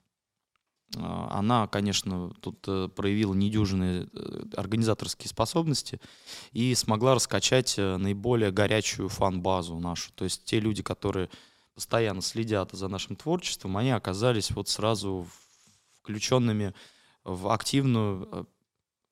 она, конечно, тут проявила недюжинные организаторские способности и смогла раскачать наиболее горячую фан-базу нашу. То есть те люди, которые постоянно следят за нашим творчеством, они оказались вот сразу включенными в активную